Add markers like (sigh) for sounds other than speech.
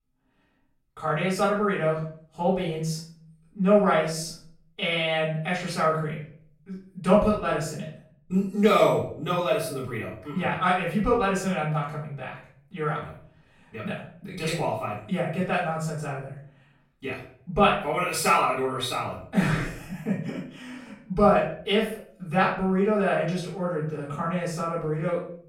carne asada burrito, whole beans, no rice, and extra sour cream. Don't put lettuce in it. No, no lettuce in the burrito. Mm-mm. Yeah, I, if you put lettuce in it, I'm not coming back. You're out. No, yep. no, get, disqualified. Yeah, get that nonsense out of there. Yeah, but if I wanted a salad, I'd order a salad. (laughs) (laughs) but if that burrito that I just ordered, the carne asada burrito,